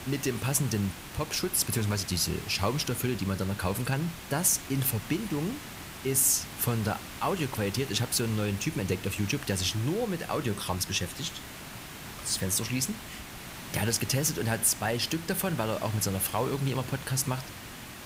mit dem passenden Popschutz beziehungsweise diese Schaumstoffhülle, die man dann noch kaufen kann, das in Verbindung ist von der Audioqualität. Ich habe so einen neuen Typen entdeckt auf YouTube, der sich nur mit Audiogramms beschäftigt. Kannst das Fenster schließen? Der hat das getestet und hat zwei Stück davon, weil er auch mit seiner Frau irgendwie immer Podcast macht.